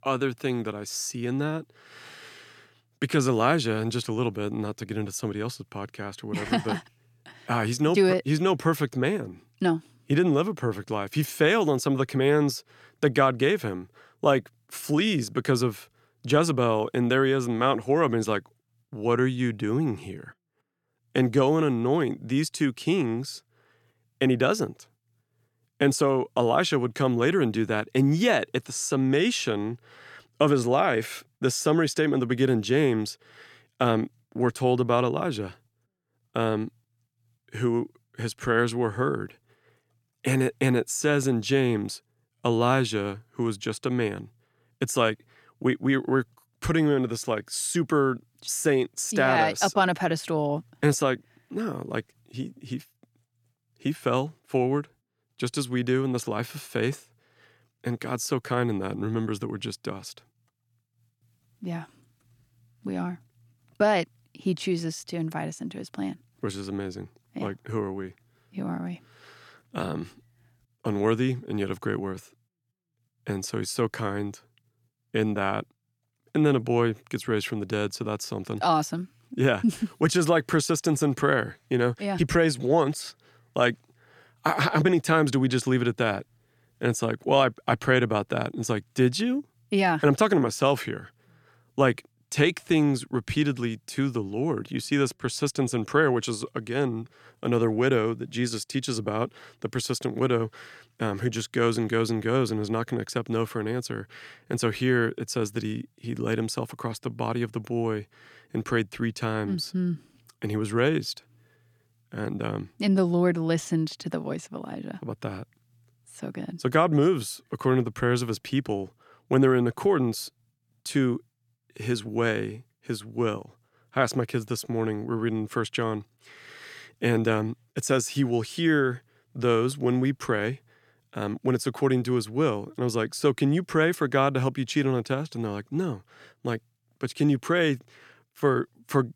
other thing that i see in that because elijah and just a little bit not to get into somebody else's podcast or whatever but ah uh, he's no he's no perfect man no he didn't live a perfect life he failed on some of the commands that god gave him like flees because of jezebel and there he is in mount horeb and he's like what are you doing here and go and anoint these two kings and he doesn't and so elisha would come later and do that and yet at the summation of his life the summary statement that we get in james um, we're told about elijah um, who his prayers were heard and it, and it says in James Elijah who was just a man it's like we we we're putting him into this like super saint status yeah, up on a pedestal and it's like no like he he he fell forward just as we do in this life of faith and god's so kind in that and remembers that we're just dust yeah we are but he chooses to invite us into his plan which is amazing yeah. like who are we who are we um unworthy and yet of great worth. And so he's so kind in that and then a boy gets raised from the dead so that's something. Awesome. Yeah. Which is like persistence in prayer, you know. Yeah. He prays once like how many times do we just leave it at that? And it's like, "Well, I I prayed about that." And it's like, "Did you?" Yeah. And I'm talking to myself here. Like Take things repeatedly to the Lord. You see this persistence in prayer, which is again another widow that Jesus teaches about—the persistent widow um, who just goes and goes and goes and is not going to accept no for an answer. And so here it says that he he laid himself across the body of the boy, and prayed three times, mm-hmm. and he was raised. And um, and the Lord listened to the voice of Elijah. How about that, so good. So God moves according to the prayers of His people when they're in accordance to. His way, His will. I asked my kids this morning. We're reading First John, and um, it says He will hear those when we pray, um, when it's according to His will. And I was like, "So can you pray for God to help you cheat on a test?" And they're like, "No." I'm like, but can you pray for for